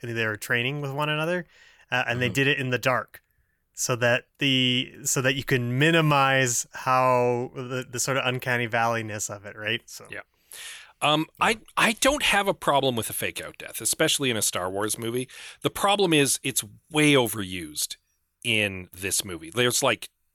they were training with one another, uh, and mm-hmm. they did it in the dark so that the so that you can minimize how the, the sort of uncanny valley ness of it right so yeah. Um, yeah i i don't have a problem with a fake out death especially in a star wars movie the problem is it's way overused in this movie there's like